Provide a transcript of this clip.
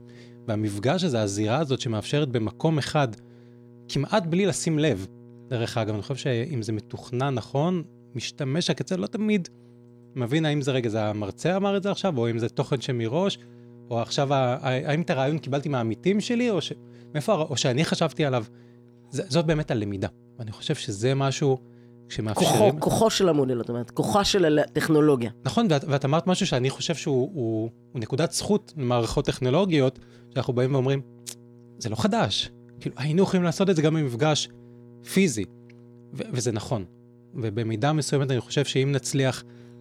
והמפגש הזה, הזירה הזאת, שמאפשרת במקום אחד, כמעט בלי לשים לב, דרך אגב, אני חושב שאם זה מתוכנן נכון, משתמש הקצה לא תמיד מבין האם זה רגע, זה המרצה אמר את זה עכשיו, או אם זה תוכן שמראש, או עכשיו, האם את הרעיון קיבלתי מהעמיתים שלי, או, ש... מאיפה... או שאני חשבתי עליו. ז... זאת באמת הלמידה. ואני חושב שזה משהו... כוחו של המודל, זאת אומרת, כוחה של הטכנולוגיה. נכון, ואת אמרת משהו שאני חושב שהוא נקודת זכות למערכות טכנולוגיות, שאנחנו באים ואומרים, זה לא חדש, כאילו היינו יכולים לעשות את זה גם במפגש פיזי, וזה נכון. ובמידה מסוימת אני חושב שאם נצליח